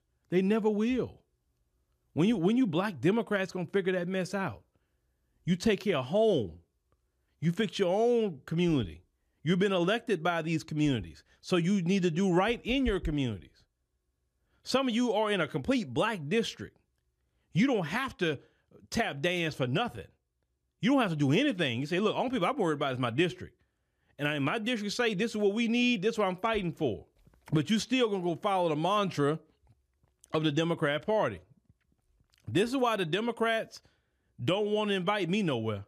They never will. When you when you black Democrats gonna figure that mess out? You take care of home. You fix your own community. You've been elected by these communities, so you need to do right in your communities. Some of you are in a complete black district. You don't have to. Tap dance for nothing. You don't have to do anything. You say, "Look, all people I'm worried about is my district," and I, my district say, "This is what we need. This is what I'm fighting for." But you still gonna go follow the mantra of the Democrat Party. This is why the Democrats don't want to invite me nowhere,